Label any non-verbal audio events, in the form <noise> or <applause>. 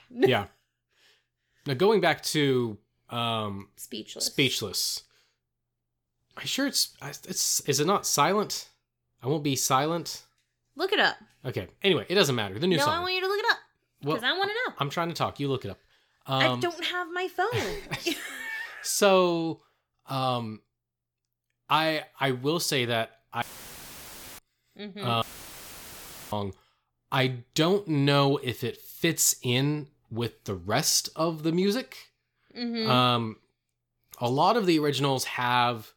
<laughs> yeah now going back to um speechless speechless i sure it's it's is it not silent i won't be silent look it up okay anyway it doesn't matter the new no, song i want you to look it up because well, i want to know i'm trying to talk you look it up um, i don't have my phone <laughs> <laughs> so um i i will say that Mm-hmm. song. I don't know if it fits in with the rest of the music. Mm-hmm. Um a lot of the originals have